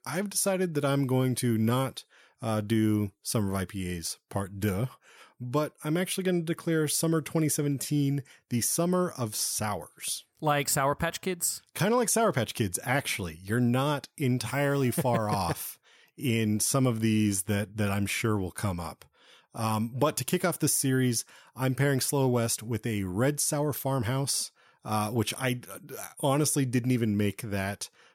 I've decided that I'm going to not uh, do Summer of IPAs part duh, but I'm actually going to declare summer 2017 the Summer of Sours. Like Sour Patch Kids? Kind of like Sour Patch Kids, actually. You're not entirely far off in some of these that, that I'm sure will come up. Um, but to kick off this series, I'm pairing Slow West with a Red Sour Farmhouse, uh, which I uh, honestly didn't even make that.